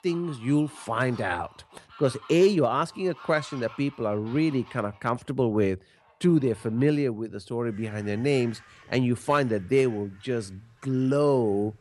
things you'll find out. Because A, you're asking a question that people are really kind of comfortable with, two, they're familiar with the story behind their names, and you find that they will just glow